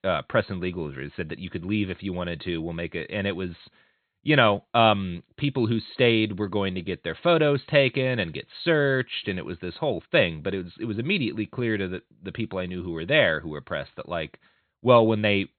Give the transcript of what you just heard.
uh press and legal said that you could leave if you wanted to we'll make it and it was you know um people who stayed were going to get their photos taken and get searched and it was this whole thing but it was it was immediately clear to the, the people i knew who were there who were pressed that like well when they